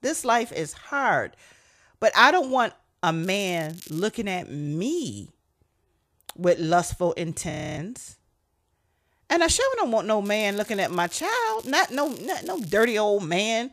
This life is hard. But I don't want a man looking at me with lustful intentions. And I sure don't want no man looking at my child, not no not no dirty old man,